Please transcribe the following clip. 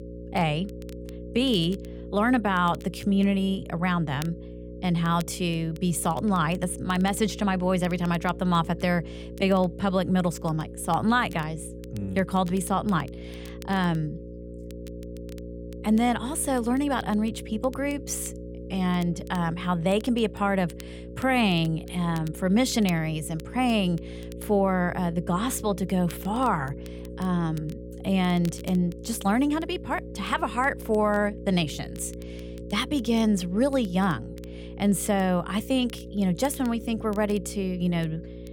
a b Learn about the community around them and how to be salt and light. That's my message to my boys every time I drop them off at their big old public middle school. I'm like, salt and light, guys. Mm. You're called to be salt and light. Um, and then also learning about unreached people groups and um, how they can be a part of praying um, for missionaries and praying for uh, the gospel to go far. Um, and, and just learning how to be part, to have a heart for the nations. That begins really young. And so I think, you know, just when we think we're ready to, you know,